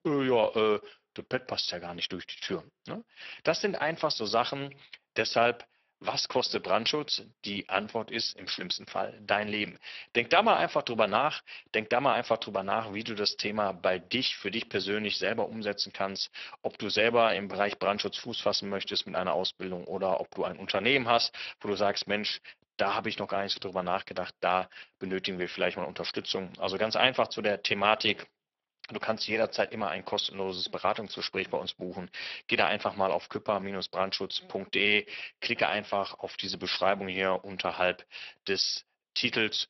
ja, äh, das Bett passt ja gar nicht durch die Tür. Das sind einfach so Sachen. Deshalb, was kostet Brandschutz? Die Antwort ist im schlimmsten Fall dein Leben. Denk da mal einfach drüber nach. Denk da mal einfach drüber nach, wie du das Thema bei dich für dich persönlich selber umsetzen kannst. Ob du selber im Bereich Brandschutz Fuß fassen möchtest mit einer Ausbildung oder ob du ein Unternehmen hast, wo du sagst, Mensch da habe ich noch gar nicht so drüber nachgedacht. Da benötigen wir vielleicht mal Unterstützung. Also ganz einfach zu der Thematik. Du kannst jederzeit immer ein kostenloses Beratungsgespräch bei uns buchen. Geh da einfach mal auf küpper-brandschutz.de. Klicke einfach auf diese Beschreibung hier unterhalb des Titels.